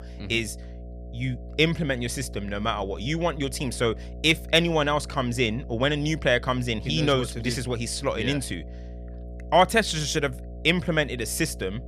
mm-hmm. is you implement your system no matter what. You want your team. So if anyone else comes in, or when a new player comes in, he, he knows, knows this do. is what he's slotting yeah. into. Our testers should have implemented a system